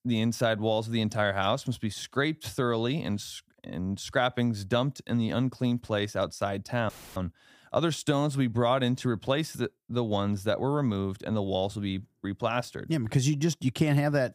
the inside walls of the entire house must be scraped thoroughly and and scrappings dumped in the unclean place outside town. Other stones will be brought in to replace the, the ones that were removed, and the walls will be replastered. Yeah, because you just, you can't have that,